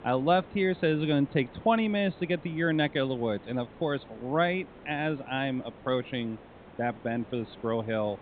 I left here, said it's going to take 20 minutes to get the your neck out of the woods, and of course, right as I'm approaching. That bend for the squirrel hill.